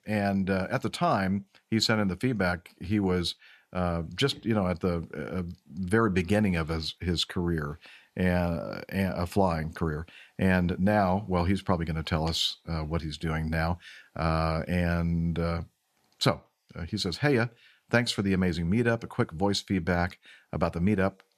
And uh, at the time he sent in the feedback, he was uh, just, you know, at the uh, very beginning of his, his career and uh, a uh, flying career and now well he's probably going to tell us uh, what he's doing now uh, and uh, so uh, he says hey thanks for the amazing meetup a quick voice feedback about the meetup